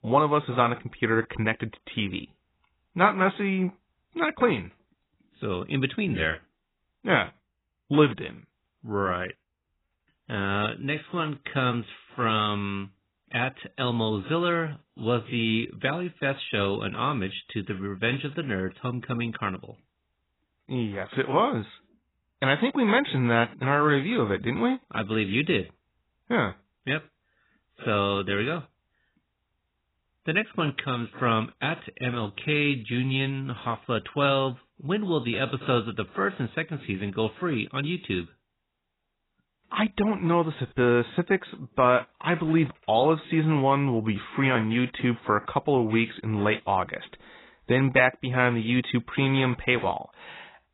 one of us is on a computer connected to TV. Not messy, not clean. So, in between there, yeah, lived in, right. Uh, next one comes from at Elmo Ziller was the Valley Fest show an homage to the Revenge of the Nerds Homecoming Carnival. Yes, it was. And I think we mentioned that in our review of it, didn't we? I believe you did. Yeah. Yep. So there we go. The next one comes from at MLK Twelve. When will the episodes of the first and second season go free on YouTube? I don't know the specifics, but I believe all of season one will be free on YouTube for a couple of weeks in late August. Then back behind the YouTube premium paywall.